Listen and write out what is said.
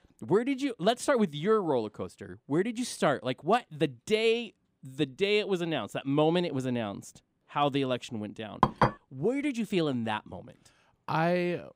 where did you let's start with your roller coaster where did you start like what the day the day it was announced that moment it was announced how the election went down where did you feel in that moment i